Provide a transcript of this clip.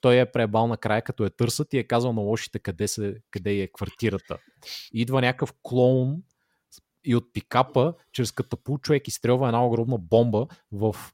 той е пребал на края, като е търсат и е казал на лошите къде, се, къде е квартирата. И идва някакъв клоун и от пикапа, чрез катапул човек изстрелва една огромна бомба в uh,